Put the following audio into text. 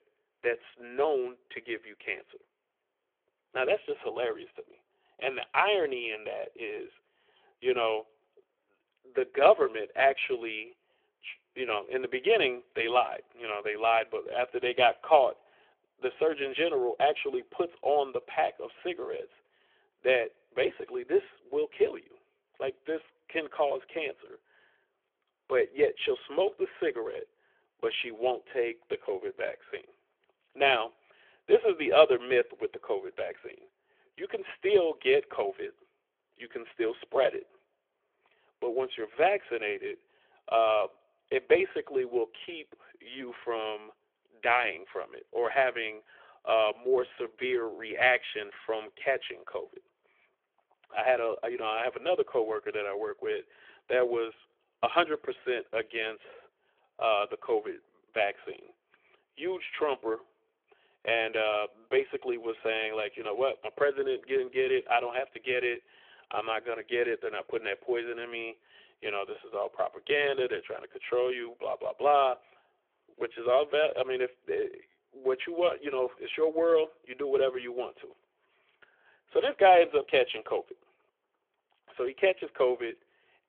that's known to give you cancer now that's just hilarious to me and the irony in that is you know, the government actually, you know, in the beginning, they lied. You know, they lied, but after they got caught, the Surgeon General actually puts on the pack of cigarettes that basically this will kill you. Like, this can cause cancer. But yet, she'll smoke the cigarette, but she won't take the COVID vaccine. Now, this is the other myth with the COVID vaccine you can still get COVID, you can still spread it. But once you're vaccinated, uh, it basically will keep you from dying from it or having a more severe reaction from catching COVID. I had a you know, I have another coworker that I work with that was 100 percent against uh, the COVID vaccine. Huge Trumper and uh, basically was saying, like, you know what, my president didn't get it. I don't have to get it. I'm not going to get it. They're not putting that poison in me. You know, this is all propaganda. They're trying to control you, blah, blah, blah, which is all that. Va- I mean, if they, what you want, you know, it's your world. You do whatever you want to. So this guy ends up catching COVID. So he catches COVID